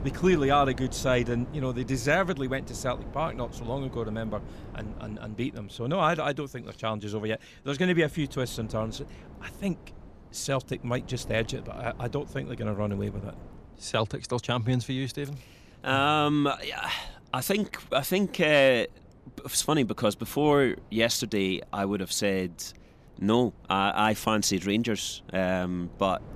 they clearly are a good side and you know they deservedly went to Celtic Park not so long ago, remember, and and, and beat them. So no, I, I don't think the challenge is over yet. There's going to be a few twists and turns. I think Celtic might just edge it, but I, I don't think they're going to run away with it. Celtic still champions for you, Stephen? Um, yeah, I think I think uh, it's funny because before yesterday, I would have said. No, I I fancied Rangers, um, but